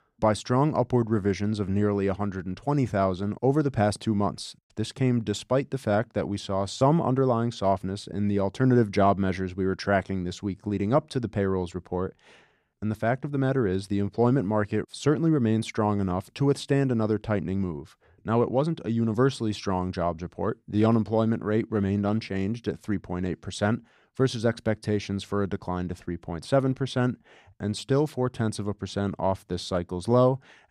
by strong upward revisions of nearly 120,000 over the past 2 months. This came despite the fact that we saw some underlying softness in the alternative job measures we were tracking this week leading up to the payrolls report. And the fact of the matter is the employment market certainly remains strong enough to withstand another tightening move. Now, it wasn't a universally strong jobs report. The unemployment rate remained unchanged at 3.8%, versus expectations for a decline to 3.7%, and still four tenths of a percent off this cycle's low.